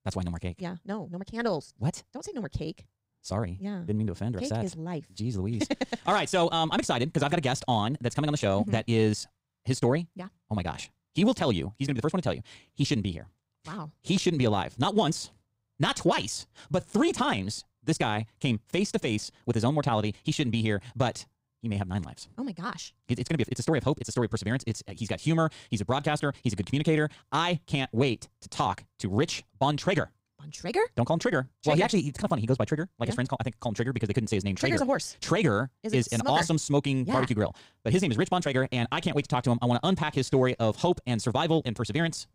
That's why no more cake. Yeah. No, no more candles. What? Don't say no more cake. Sorry. Yeah. Didn't mean to offend or cake upset. Cake is life. Jeez Louise. All right. So um I'm excited because I've got a guest on that's coming on the show mm-hmm. that is. His story? Yeah. Oh my gosh. He will tell you, he's going to be the first one to tell you, he shouldn't be here. Wow. He shouldn't be alive. Not once, not twice, but three times this guy came face to face with his own mortality. He shouldn't be here, but he may have nine lives. Oh my gosh. It's going to be. A, it's a story of hope. It's a story of perseverance. It's. He's got humor. He's a broadcaster. He's a good communicator. I can't wait to talk to Rich Bontrager. Bon Bontrager. Don't call him Trigger. Trigger. Well, he actually. He, it's kind of funny. He goes by Trigger. Like yeah. his friends call. I think call him Trigger because they couldn't say his name. Trigger is a horse. Trigger is, is an awesome smoking yeah. barbecue grill. But his name is Rich Bontrager, and I can't wait to talk to him. I want to unpack his story of hope and survival and perseverance.